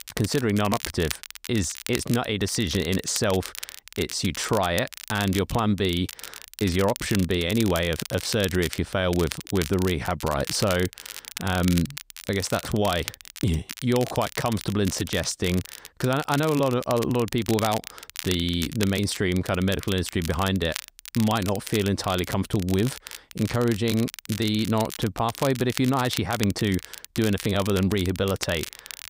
considering non operative is it's not a decision in itself. It's you try it and your plan B. Is your option B anyway of, of surgery if you fail with with the rehab, right? So, um, I guess that's why you're quite comfortable in suggesting. Because I, I know a lot of a lot of people without the the mainstream kind of medical industry behind it might not feel entirely comfortable with encouraging the not to pathway. But if you're not actually having to do anything other than rehabilitate